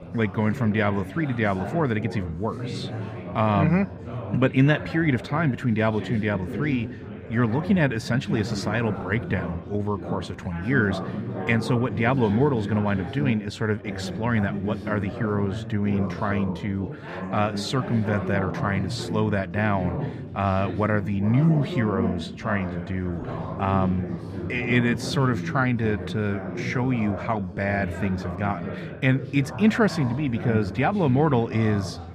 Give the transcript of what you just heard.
like going from Diablo 3 to Diablo 4 that it gets even worse um mm-hmm. but in that period of time between Diablo 2 and Diablo 3 you're looking at essentially a societal breakdown over a course of 20 years and so what Diablo Immortal is going to wind up doing is sort of exploring that what are the heroes doing trying to uh circumvent that or trying to slow that down uh what are the new heroes trying to do um it, it, it's sort of trying to to show you how bad things have gotten, and it's interesting to me because Diablo Immortal is